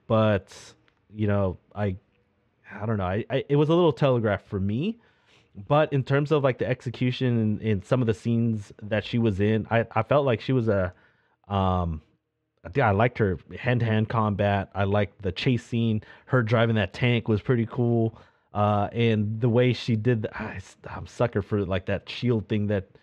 but, you know, I... I don't know. I, I it was a little telegraph for me. But in terms of like the execution in and, and some of the scenes that she was in, I I felt like she was a um I I liked her hand-to-hand combat. I liked the chase scene. Her driving that tank was pretty cool. Uh and the way she did the I, I'm sucker for like that shield thing that